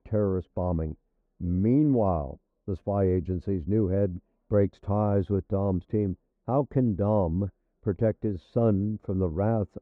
terrorist bombing. Meanwhile, the spy agency's new head breaks ties with Dom's team. How can Dom protect his son from the wrath